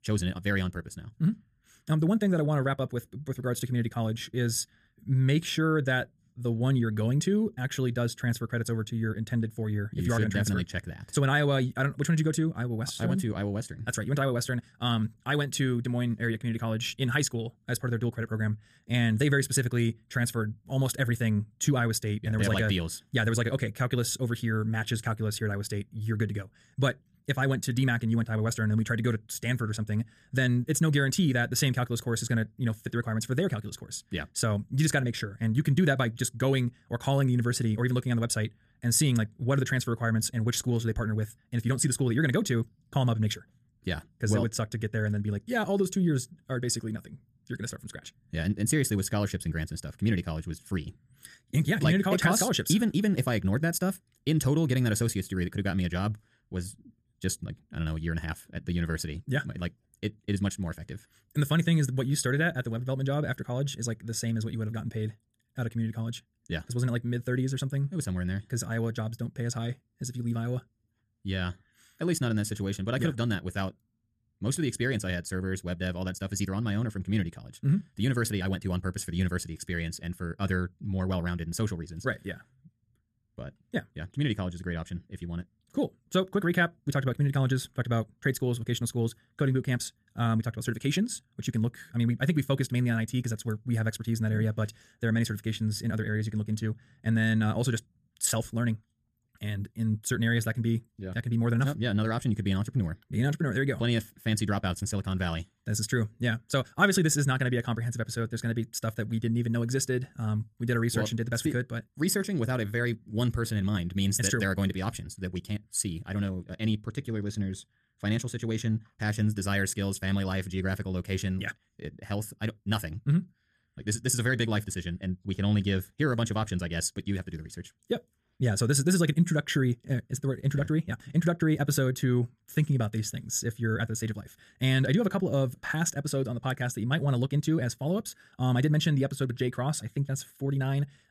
chosen it very on purpose now. Mm-hmm. Um, the one thing that I want to wrap up with, with regards to community college, is make sure that. The one you're going to actually does transfer credits over to your intended four year. If you, you are going to transfer. definitely check that. So in Iowa, I don't. Which one did you go to? Iowa Western. I went to Iowa Western. That's right. You went to Iowa Western. Um, I went to Des Moines Area Community College in high school as part of their dual credit program, and they very specifically transferred almost everything to Iowa State. And yeah, there was like, like a, deals. Yeah, there was like a, okay, calculus over here matches calculus here at Iowa State, you're good to go. But if I went to DMAC and you went to Iowa Western and then we tried to go to Stanford or something, then it's no guarantee that the same calculus course is going to, you know, fit the requirements for their calculus course. Yeah. So, you just got to make sure and you can do that by just going or calling the university or even looking on the website and seeing like what are the transfer requirements and which schools do they partner with? And if you don't see the school that you're going to go to, call them up and make sure. Yeah, because well, it would suck to get there and then be like, yeah, all those two years are basically nothing. You're going to start from scratch. Yeah, and and seriously, with scholarships and grants and stuff, community college was free. And yeah, community like, college has costs, scholarships. Even even if I ignored that stuff, in total, getting that associate's degree that could have gotten me a job was just like I don't know, a year and a half at the university. Yeah, like. It is much more effective. And the funny thing is, that what you started at at the web development job after college is like the same as what you would have gotten paid out of community college. Yeah, because wasn't it like mid thirties or something? It was somewhere in there. Because Iowa jobs don't pay as high as if you leave Iowa. Yeah, at least not in that situation. But I could yeah. have done that without. Most of the experience I had, servers, web dev, all that stuff, is either on my own or from community college. Mm-hmm. The university I went to on purpose for the university experience and for other more well rounded and social reasons. Right, yeah. But yeah. Yeah. Community college is a great option if you want it. Cool. So, quick recap we talked about community colleges, talked about trade schools, vocational schools, coding boot camps, um, we talked about certifications. Which you can look. I mean, we. I think we focused mainly on IT because that's where we have expertise in that area. But there are many certifications in other areas you can look into, and then uh, also just self learning. And in certain areas, that can be yeah, that can be more than enough. Yep. Yeah, another option. You could be an entrepreneur. Being an entrepreneur. There you go. Plenty of f- fancy dropouts in Silicon Valley. This is true. Yeah. So obviously, this is not going to be a comprehensive episode. There's going to be stuff that we didn't even know existed. Um, we did a research well, and did the best see, we could, but researching without a very one person in mind means that true. there are going to be options that we can't see. I don't know uh, any particular listener's financial situation, passions, desires, skills, family life, geographical location, yeah. uh, health. I don't nothing. Mm-hmm. Like this is this is a very big life decision, and we can only give here are a bunch of options, I guess. But you have to do the research. Yep. Yeah yeah so this is this is like an introductory uh, is it the word introductory yeah introductory episode to thinking about these things if you're at the stage of life and i do have a couple of past episodes on the podcast that you might want to look into as follow-ups um, i did mention the episode with jay cross i think that's 49